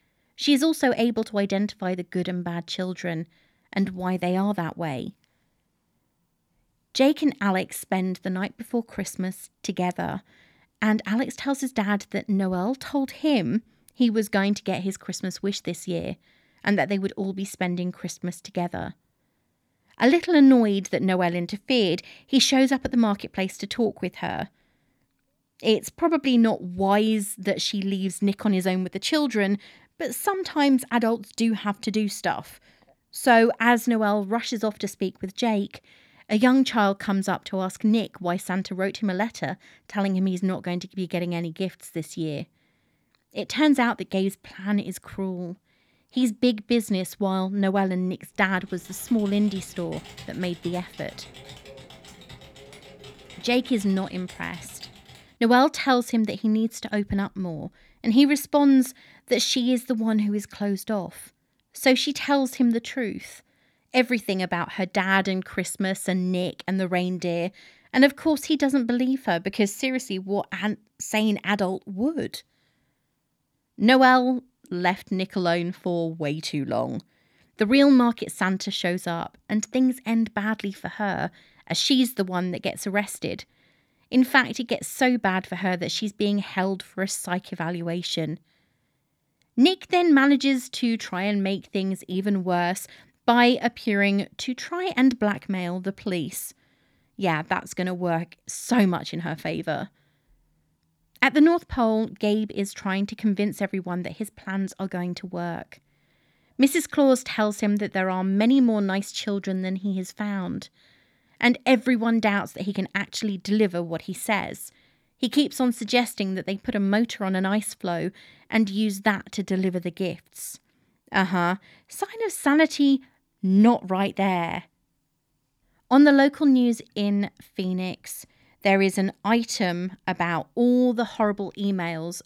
she is also able to identify the good and bad children and why they are that way jake and alex spend the night before christmas together. And Alex tells his dad that Noel told him he was going to get his Christmas wish this year and that they would all be spending Christmas together. A little annoyed that Noel interfered, he shows up at the marketplace to talk with her. It's probably not wise that she leaves Nick on his own with the children, but sometimes adults do have to do stuff. So as Noel rushes off to speak with Jake, a young child comes up to ask Nick why Santa wrote him a letter telling him he's not going to be getting any gifts this year. It turns out that Gabe's plan is cruel. He's big business, while Noel and Nick's dad was the small indie store that made the effort. Jake is not impressed. Noel tells him that he needs to open up more, and he responds that she is the one who is closed off. So she tells him the truth everything about her dad and christmas and nick and the reindeer and of course he doesn't believe her because seriously what sane adult would noel left nick alone for way too long the real market santa shows up and things end badly for her as she's the one that gets arrested in fact it gets so bad for her that she's being held for a psych evaluation nick then manages to try and make things even worse by appearing to try and blackmail the police. Yeah, that's going to work so much in her favour. At the North Pole, Gabe is trying to convince everyone that his plans are going to work. Mrs. Claus tells him that there are many more nice children than he has found. And everyone doubts that he can actually deliver what he says. He keeps on suggesting that they put a motor on an ice floe and use that to deliver the gifts. Uh huh. Sign of sanity. Not right there. On the local news in Phoenix, there is an item about all the horrible emails